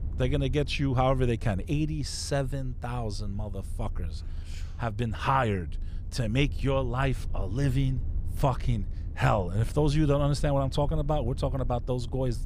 gonna get you however they can. 87,000 motherfuckers have been hired to make your life a living fucking hell, and if those of you don't understand what I'm talking about, we're talking about those guys.